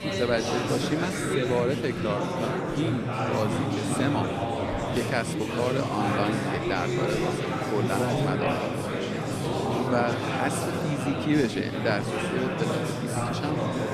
متوجه باشیم من سه باره تکرار میکنم این بازی که سه ماه یک کسب و کار آنلاین یک درگاه واسطی کلا از مدار خارج بشه و حذف فیزیکی بشه یعنی دسترسی به اطلاعات فیزیکیش هم